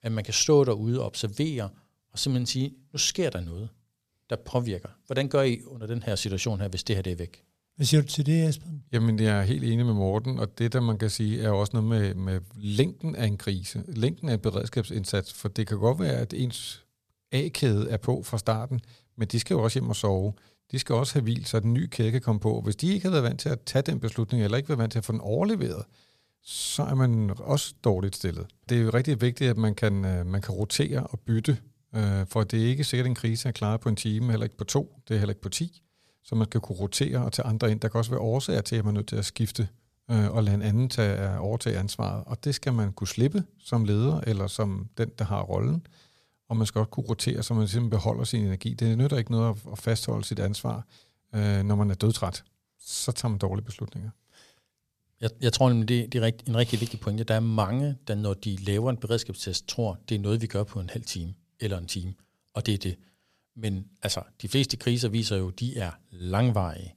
at man kan stå derude og observere, og simpelthen sige, nu sker der noget, der påvirker. Hvordan gør I under den her situation her, hvis det her det er væk? Hvad siger du til det, Aspen? Jamen, jeg er helt enig med Morten, og det, der man kan sige, er også noget med, med længden af en krise, længden af en beredskabsindsats, for det kan godt være, at ens A-kæde er på fra starten, men de skal jo også hjem og sove. De skal også have hvil, så den nye kæde kan komme på. Hvis de ikke havde været vant til at tage den beslutning, eller ikke havde været vant til at få den overleveret, så er man også dårligt stillet. Det er jo rigtig vigtigt, at man kan, man kan rotere og bytte, for det er ikke sikkert, at en krise er klaret på en time, heller ikke på to, det er heller ikke på ti. Så man skal kunne rotere og tage andre ind. Der kan også være årsager til, at man er nødt til at skifte og lade en anden tage overtage ansvaret. Og det skal man kunne slippe som leder eller som den, der har rollen. Og man skal også kunne rotere, så man simpelthen beholder sin energi. Det er ikke noget at fastholde sit ansvar, når man er dødtræt. Så tager man dårlige beslutninger. Jeg, jeg tror, det er en rigtig vigtig pointe. Der er mange, der når de laver en beredskabstest, tror, det er noget, vi gør på en halv time eller en time. Og det er det. Men altså, de fleste kriser viser jo, at de er langvarige.